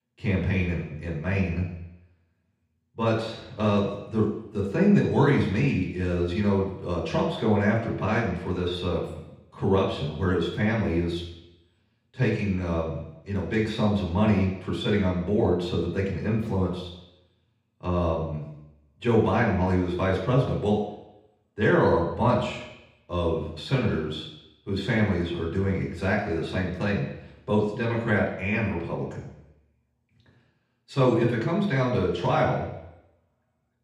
campaign in in Maine. But uh, the the thing that worries me is, you know, uh, trump's going after biden for this uh, corruption where his family is taking, um, you know, big sums of money for sitting on board so that they can influence um, joe biden while he was vice president. well, there are a bunch of senators whose families are doing exactly the same thing, both democrat and republican. so if it comes down to a trial,